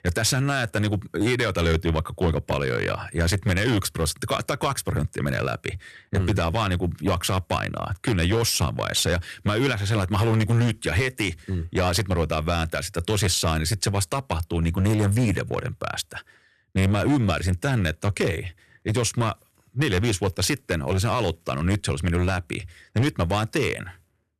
Ja tässä näet, että niinku ideoita löytyy vaikka kuinka paljon ja, ja sitten menee yksi tai prosenttia menee läpi. Et mm. pitää vaan niinku jaksaa painaa. Et kyllä ne jossain vaiheessa. Ja mä yleensä sellainen, että mä haluan niinku nyt ja heti mm. ja sitten me ruvetaan vääntää sitä tosissaan. Ja sitten se vasta tapahtuu niinku neljän viiden vuoden päästä. Niin mä ymmärsin tänne, että okei, että jos mä neljä, viisi vuotta sitten olisin aloittanut, nyt se olisi mennyt läpi. Ja nyt mä vaan teen.